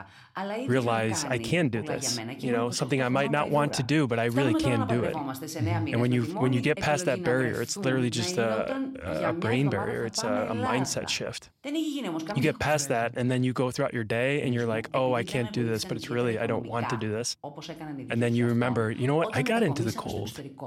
realize i can do this you know something i might not want to do but i really can do it Mm-hmm. And when you when you get past that barrier, it's literally just a, a brain barrier. It's a, a mindset shift. You get past that and then you go throughout your day and you're like, "Oh, I can't do this, but it's really I don't want to do this." And then you remember, you know what? I got into the cold